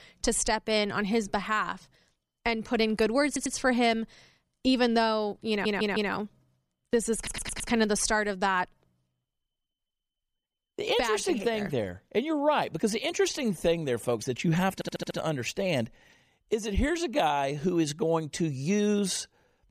to step in on his behalf and put in good words for him, even though, you know, this is kind of the start of that. The interesting barrier. thing there, and you're right, because the interesting thing there, folks, that you have to understand is that here's a guy who is going to use.